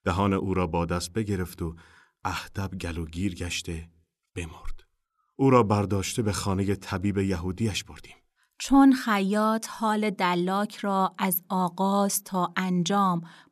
دهان او را با دست بگرفت و اهدب گل گیر گشته بمرد. او را برداشته به خانه طبیب یهودیش بردیم. چون خیاط حال دلاک را از آغاز تا انجام